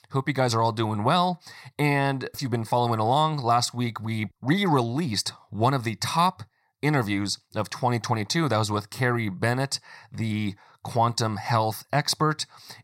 hope you guys are all doing well. And if you've been following along, last week we re released one of the top interviews of 2022 that was with Carrie Bennett the quantum health expert